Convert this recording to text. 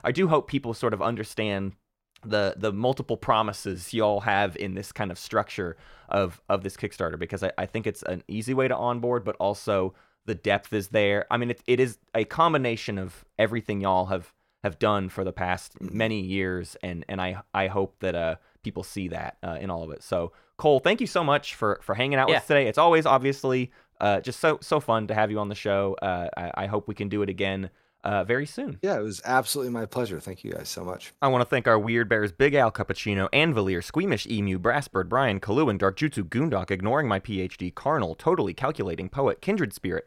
I do hope people sort of understand. The, the multiple promises y'all have in this kind of structure of of this Kickstarter because I, I think it's an easy way to onboard but also the depth is there I mean it it is a combination of everything y'all have have done for the past many years and and I, I hope that uh, people see that uh, in all of it so Cole thank you so much for, for hanging out yeah. with us today it's always obviously uh, just so so fun to have you on the show uh, I, I hope we can do it again. Uh, very soon. Yeah, it was absolutely my pleasure. Thank you guys so much. I want to thank our Weird Bears, Big Al Cappuccino, and Valer, Squeamish Emu, Brassbird, Brian, Kalu, and Jutsu Goondock, ignoring my PhD, Carnal, Totally Calculating, Poet, Kindred Spirit,